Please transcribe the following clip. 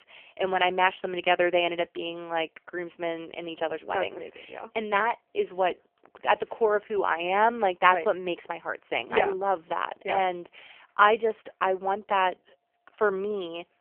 and when I mashed them together, they ended up being like groomsmen in each other's weddings, amazing, yeah. and that is what. At the core of who I am, like that's what makes my heart sing. I love that. And I just, I want that for me.